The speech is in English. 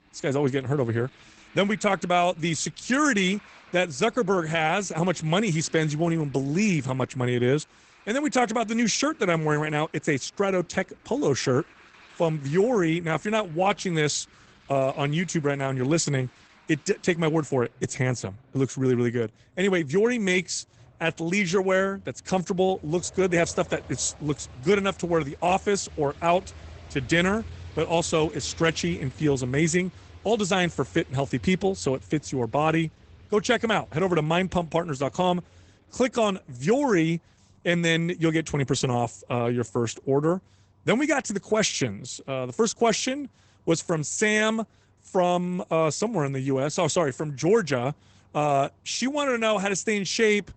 This guy's always getting hurt over here. Then we talked about the security that Zuckerberg has, how much money he spends. You won't even believe how much money it is. And then we talked about the new shirt that I'm wearing right now. It's a StratoTech polo shirt from Viore. Now, if you're not watching this uh, on YouTube right now and you're listening, it take my word for it. It's handsome. It looks really, really good. Anyway, Viore makes athleisure wear that's comfortable, looks good. They have stuff that it's, looks good enough to wear to the office or out. To dinner, but also is stretchy and feels amazing. All designed for fit and healthy people, so it fits your body. Go check them out. Head over to mindpumppartners.com, click on Viori, and then you'll get 20% off uh, your first order. Then we got to the questions. Uh, the first question was from Sam from uh, somewhere in the US. Oh, sorry, from Georgia. Uh, she wanted to know how to stay in shape